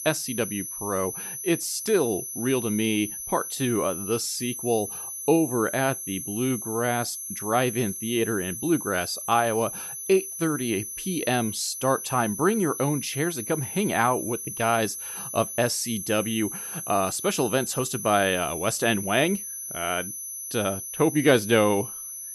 SCW Pro. It's still real to me. Part two of the sequel over at the Bluegrass Drive In Theater in Bluegrass, Iowa, 8 30 p.m. start time. Bring your own chairs and come hang out with the guys of SCW. Uh, special events hosted by uh, West End Wang. I uh, t- uh, t- hope you guys know.